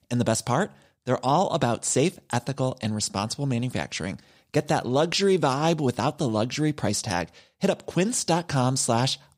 And the best part? They're all about safe, ethical, and responsible manufacturing get that luxury vibe without the luxury price tag hit up quince.com slash